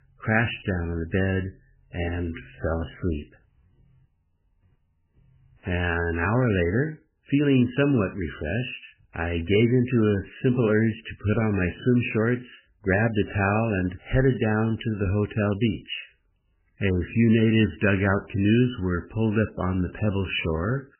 crashed down on the bed, and fell asleep. An hour later, feeling somewhat refreshed, I gave in to a simple urge to put on my swim shorts, grabbed a towel, and headed down to the hotel beach. A few native dugout canoes were pulled up on the pebble shore,